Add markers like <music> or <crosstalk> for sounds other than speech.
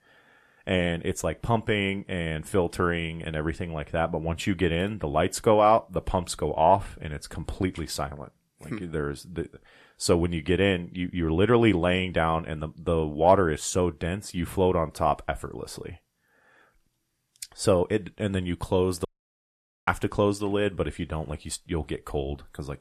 and it's like pumping and filtering and everything like that but once you get in the lights go out the pumps go off and it's completely silent like <laughs> there's the, so when you get in you, you're literally laying down and the, the water is so dense you float on top effortlessly so it and then you close the have to close the lid but if you don't like you, you'll get cold because